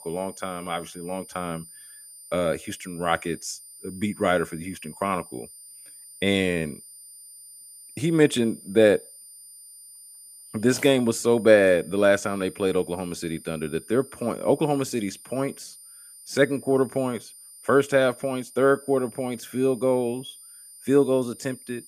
long time, obviously, long time, uh, Houston Rockets beat writer for the Houston Chronicle. And he mentioned that this game was so bad the last time they played Oklahoma City Thunder that their point, Oklahoma City's points, second quarter points. First half points, third quarter points, field goals, field goals attempted,